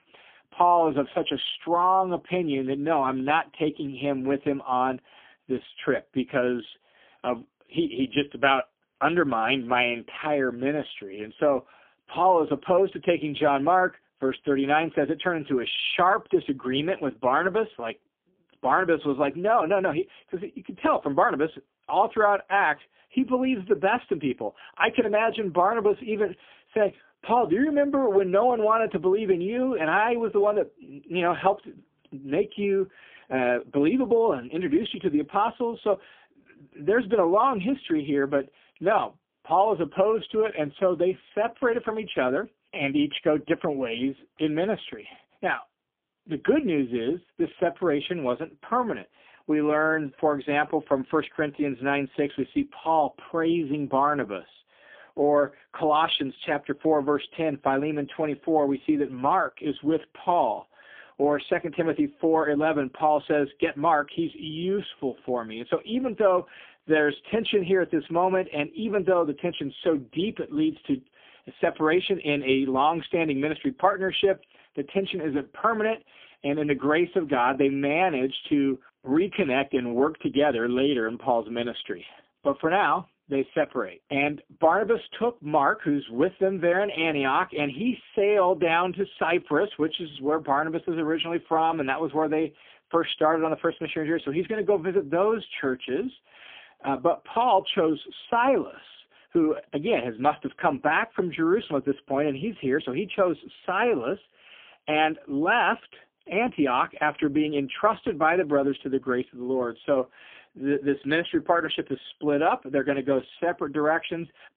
Paul is of such a strong opinion that no, I'm not taking him with him on this trip because of he he just about. Undermined my entire ministry, and so Paul is opposed to taking John Mark. Verse thirty-nine says it turned into a sharp disagreement with Barnabas. Like Barnabas was like, no, no, no, because you could tell from Barnabas all throughout Acts, he believes the best in people. I can imagine Barnabas even saying, Paul, do you remember when no one wanted to believe in you, and I was the one that you know helped make you uh, believable and introduced you to the apostles? So. There's been a long history here, but no, Paul is opposed to it, and so they separated from each other and each go different ways in ministry. Now, the good news is the separation wasn't permanent. We learn, for example, from 1 Corinthians 9 6, we see Paul praising Barnabas. Or Colossians chapter 4 verse 10, Philemon 24, we see that Mark is with Paul. Or 2 Timothy 4, 4:11, Paul says, "Get Mark, he's useful for me." And so even though there's tension here at this moment, and even though the tension's so deep, it leads to a separation in a long-standing ministry partnership, the tension isn't permanent and in the grace of God, they manage to reconnect and work together later in Paul's ministry. But for now, they separate and barnabas took mark who's with them there in antioch and he sailed down to cyprus which is where barnabas is originally from and that was where they first started on the first missionary journey so he's going to go visit those churches uh, but paul chose silas who again has must have come back from jerusalem at this point and he's here so he chose silas and left Antioch, after being entrusted by the brothers to the grace of the Lord. So, th- this ministry partnership is split up. They're going to go separate directions.